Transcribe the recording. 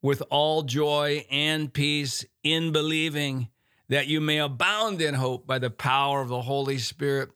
with all joy and peace in believing, that you may abound in hope by the power of the Holy Spirit.